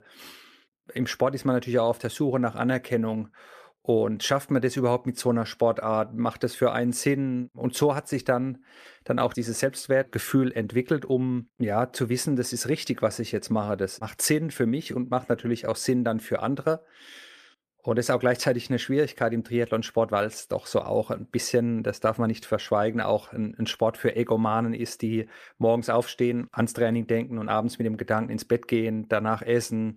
im Sport ist man natürlich auch auf der Suche nach Anerkennung. Und schafft man das überhaupt mit so einer Sportart? Macht das für einen Sinn? Und so hat sich dann, dann auch dieses Selbstwertgefühl entwickelt, um, ja, zu wissen, das ist richtig, was ich jetzt mache. Das macht Sinn für mich und macht natürlich auch Sinn dann für andere. Und es ist auch gleichzeitig eine Schwierigkeit im Triathlonsport, weil es doch so auch ein bisschen, das darf man nicht verschweigen, auch ein, ein Sport für Egomanen ist, die morgens aufstehen, ans Training denken und abends mit dem Gedanken ins Bett gehen, danach essen,